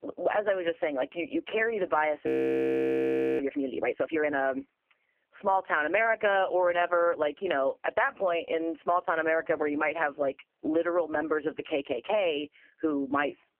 as I was just saying, like you-, you carry the bias of your community. Right. So if you're in a small town America or whatever, like, you know, at that point in small town America where you might have like literal members of the KKK who might